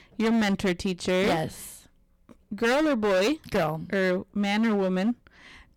Your mentor teacher. Yes. Girl or boy? Girl. Or man or woman?